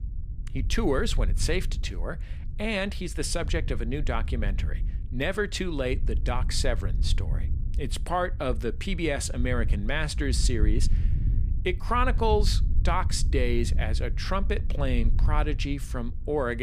He tours when it's safe to tour, and he's the subject of a new documentary Never Too Late The Doc Severin Story. It's part of the PBS American Masters series. It chronicles Doc's days as a trumpet playing prodigy from